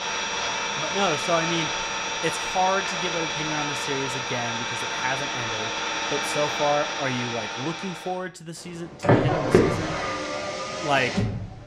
but no so i mean it's hard to give an opinion on the series again because it hasn't ended but so far are you like looking forward to the season to the end of the season like